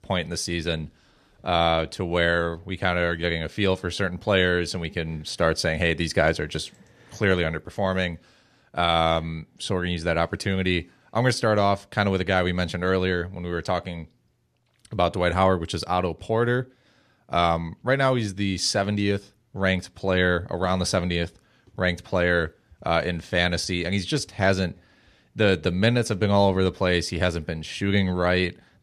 point in the season uh, to where we kind of are getting a feel for certain players, and we can start saying, "Hey, these guys are just clearly underperforming." um so we're gonna use that opportunity i'm gonna start off kind of with a guy we mentioned earlier when we were talking about dwight howard which is otto porter um right now he's the 70th ranked player around the 70th ranked player uh in fantasy and he just hasn't the the minutes have been all over the place he hasn't been shooting right